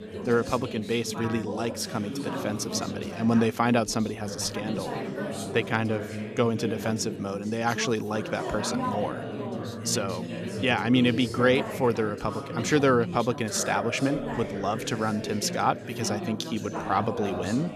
the Republican base really likes coming to the defense of somebody, and when they find out somebody has a scandal, they kind of go into defensive mode, and they actually like that person more. So yeah, I mean it'd be great for the Republican. I'm sure the Republican establishment would love to run Tim Scott because I think he would probably win